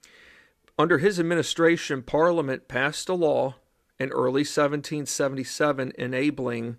Under his administration, Parliament passed a law in early 1777 enabling